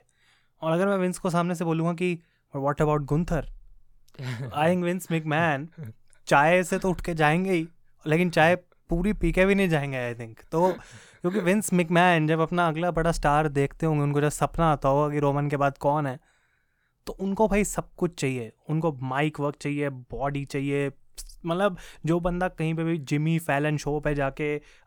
और अगर मैं विंस को सामने से बोलूँगा कि what about Gunther I wins Mick man चाय से तो उठ के जाएंगे ही लेकिन चाय पूरी पीके भी नहीं जाएंगे आई थिंक तो क्योंकि विंस मिकमैन जब अपना अगला बड़ा स्टार देखते होंगे उनको जब सपना आता होगा कि रोमन के बाद कौन है तो उनको भाई सब कुछ चाहिए उनको माइक वर्क चाहिए बॉडी चाहिए मतलब जो बंदा कहीं पे भी जिमी फैलन शो पे जाके